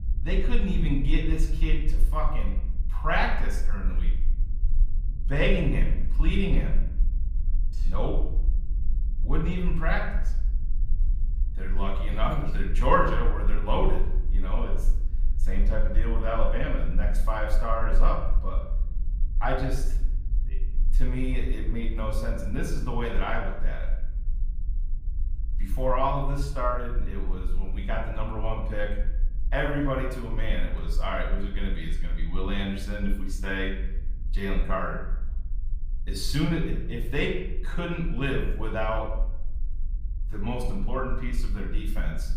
They couldn't even get this kid to fucking practice during the week. Begging him, pleading him. nope. Wouldn't even practice. They're lucky enough that they're Georgia where they're loaded. You know, it's same type of deal with Alabama. Next five star is up, but i just to me it made no sense and this is the way that i looked at it before all of this started it was when we got the number one pick everybody to a man it was all right who's it going to be is it going to be will anderson if we stay jalen carter as soon as if, if they couldn't live without the most important piece of their defense